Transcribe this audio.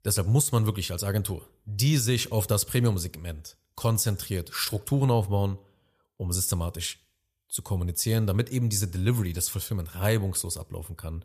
deshalb muss man wirklich als Agentur, die sich auf das Premium-Segment konzentriert, Strukturen aufbauen, um systematisch zu kommunizieren, damit eben diese Delivery, das Fulfillment reibungslos ablaufen kann,